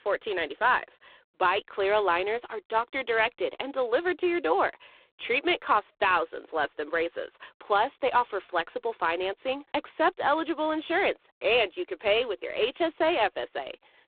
14.95. BiteClear aligners are doctor directed and delivered to your door. Treatment costs thousands less than braces, plus they offer flexible financing, accept eligible insurance, and you can pay with your HSA/FSA.